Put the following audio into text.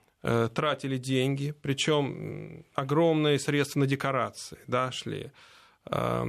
тратили деньги, причем огромные средства на декорации да, шли